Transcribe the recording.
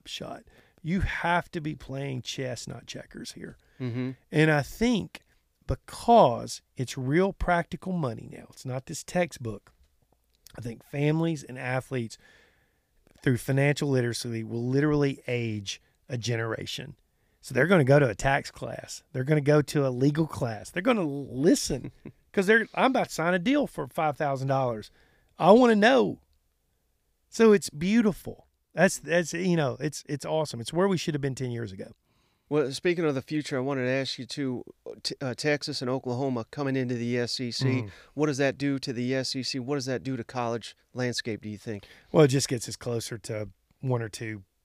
You have to be playing chess, not checkers here. Mm-hmm. And I think because it's real practical money now, it's not this textbook. I think families and athletes through financial literacy will literally age a generation. So they're going to go to a tax class, they're going to go to a legal class, they're going to listen because I'm about to sign a deal for $5,000. I want to know. So it's beautiful. That's, that's, you know, it's it's awesome. It's where we should have been 10 years ago. Well, speaking of the future, I wanted to ask you, too, uh, Texas and Oklahoma coming into the SEC, mm-hmm. what does that do to the SEC? What does that do to college landscape, do you think? Well, it just gets us closer to one or two